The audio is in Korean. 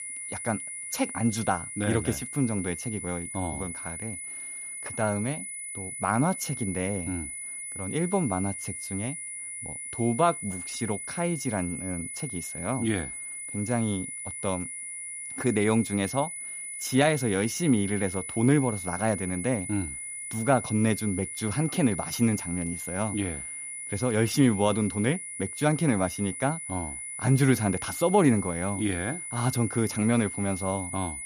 약간 책 안주다 네. 이렇게 10분 네. 정도의 책이고요. 어. 이번 가을에. 그 다음에 또 만화책인데 음. 그런 일본 만화책 중에 뭐 도박 묵시로 카이지라는 책이 있어요. 예. 굉장히 어떤 그 내용 중에서 지하에서 열심히 일을 해서 돈을 벌어서 나가야 되는데 음. 누가 건네준 맥주 한 캔을 마시는 장면이 있어요. 예. 그래서 열심히 모아둔 돈을 맥주 한 캔을 마시니까 어. 안주를 사는데 다 써버리는 거예요. 예. 아전그 장면을 보면서 어